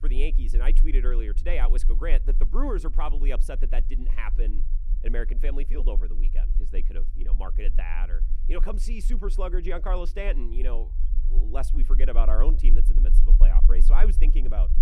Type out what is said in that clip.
the Yankees. And I tweeted earlier today at Wisco Grant that the Brewers are probably upset that that didn't happen at American Family Field over the weekend because they could have, you know, marketed that or, you know, come see super slugger Giancarlo Stanton, you know, lest we forget about our own team that's in the midst of a playoff race. So I was thinking about